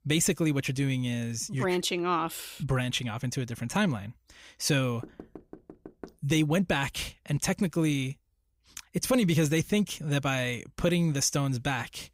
basically what you're doing is you're branching c- off branching off into a different timeline so they went back and technically it's funny because they think that by putting the stones back